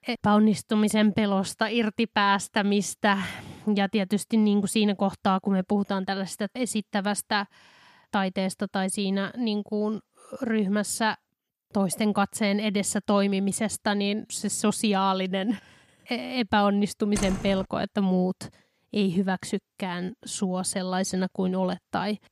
epäonnistumisen pelosta, irtipäästämistä. Ja tietysti niinku siinä kohtaa, kun me puhutaan tällaista esittävästä taiteesta tai siinä niinku ryhmässä toisten katseen edessä toimimisesta, niin se sosiaalinen epäonnistumisen pelko, että muut ei hyväksykään sua sellaisena kuin olet tai